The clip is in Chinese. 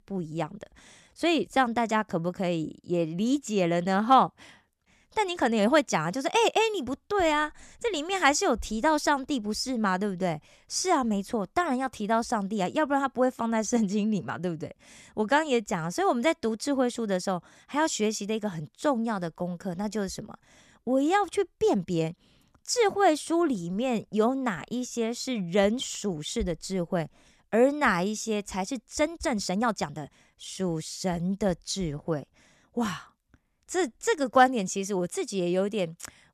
不一样的。所以这样大家可不可以也理解了呢？哈。但你可能也会讲啊，就是诶诶、欸欸，你不对啊，这里面还是有提到上帝不是吗？对不对？是啊，没错，当然要提到上帝啊，要不然他不会放在圣经里嘛，对不对？我刚刚也讲了、啊，所以我们在读智慧书的时候，还要学习的一个很重要的功课，那就是什么？我要去辨别智慧书里面有哪一些是人属世的智慧，而哪一些才是真正神要讲的属神的智慧。哇！这这个观点，其实我自己也有点